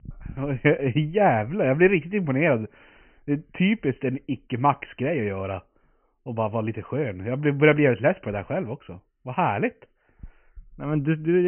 Ja, j- jävla, jag blir riktigt imponerad. Det är typiskt en icke-maxgrej att göra. Och bara vara lite skön. Jag börjar bli jävligt less på det där själv också. Vad härligt! Nej men du, du